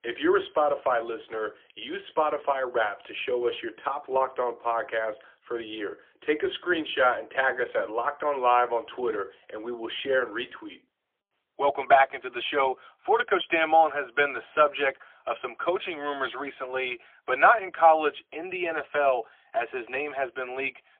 If you're a Spotify listener, use Spotify Rap to show us your top Locked On podcast for the year. Take a screenshot and tag us at Locked On Live on Twitter, and we will share and retweet. Welcome back into the show. Florida coach Dan Mullen has been the subject of some coaching rumors recently, but not in college, in the NFL, as his name has been leaked